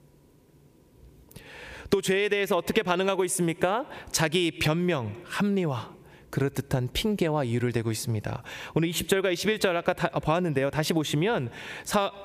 또 죄에 대해서 어떻게 반응하고 있습니까? 자기 변명, 합리화. 그렇듯한 핑계와 이유를 대고 있습니다. 오늘 20절과 21절 아까 다 봤는데요. 다시 보시면 사,